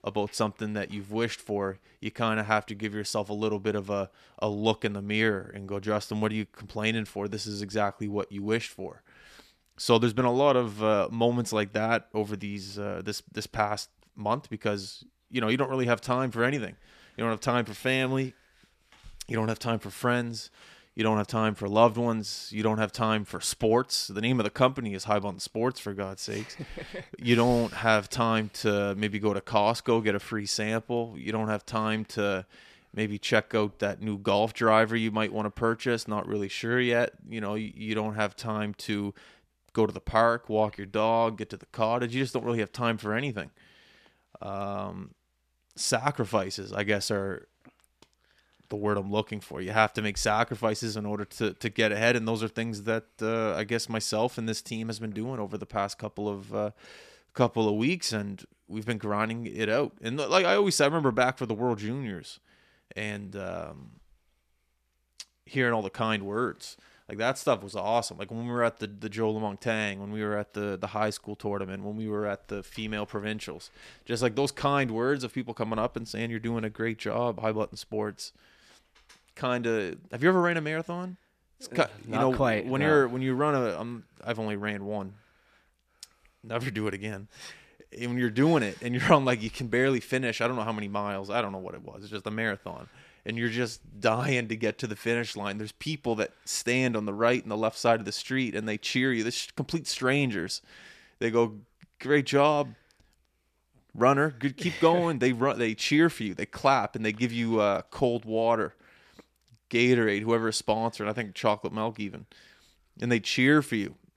about something that you've wished for you kind of have to give yourself a little bit of a, a look in the mirror and go justin what are you complaining for this is exactly what you wished for so there's been a lot of uh, moments like that over these uh, this this past month because you know you don't really have time for anything you don't have time for family you don't have time for friends you don't have time for loved ones. You don't have time for sports. The name of the company is Highbond Sports, for God's sakes. you don't have time to maybe go to Costco, get a free sample. You don't have time to maybe check out that new golf driver you might want to purchase. Not really sure yet. You know, you, you don't have time to go to the park, walk your dog, get to the cottage. You just don't really have time for anything. Um, sacrifices, I guess, are... The word I'm looking for. You have to make sacrifices in order to to get ahead. And those are things that uh, I guess myself and this team has been doing over the past couple of uh, couple of weeks and we've been grinding it out. And like I always say, I remember back for the World Juniors and um, hearing all the kind words. Like that stuff was awesome. Like when we were at the the Joe Lamonc Tang, when we were at the, the high school tournament, when we were at the female provincials. Just like those kind words of people coming up and saying you're doing a great job, high button sports. Kind of, have you ever ran a marathon? It's cut, you Not know, quite, when no. you're when you run a, I'm, I've only ran one, never do it again. And when you're doing it and you're on like, you can barely finish, I don't know how many miles, I don't know what it was, it's just a marathon. And you're just dying to get to the finish line. There's people that stand on the right and the left side of the street and they cheer you. this complete strangers. They go, great job, runner, good, keep going. they run, they cheer for you, they clap, and they give you uh, cold water. Gatorade, whoever is sponsored, I think chocolate milk even, and they cheer for you,